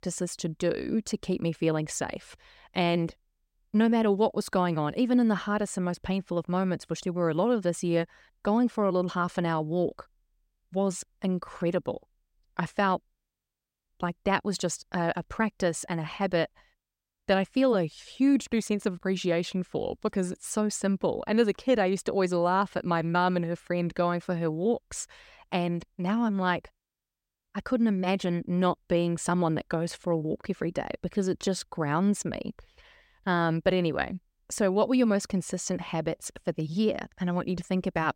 to do to keep me feeling safe. And no matter what was going on, even in the hardest and most painful of moments, which there were a lot of this year, going for a little half an hour walk was incredible. I felt like that was just a, a practice and a habit that I feel a huge new sense of appreciation for because it's so simple. And as a kid, I used to always laugh at my mum and her friend going for her walks. And now I'm like, I couldn't imagine not being someone that goes for a walk every day because it just grounds me. Um, but anyway, so what were your most consistent habits for the year? And I want you to think